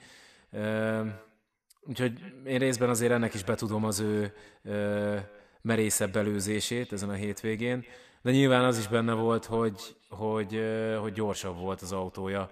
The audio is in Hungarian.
Uh, úgyhogy én részben azért ennek is betudom az ő uh, merészebb belőzését ezen a hétvégén. De nyilván az is benne volt, hogy, hogy, uh, hogy gyorsabb volt az autója.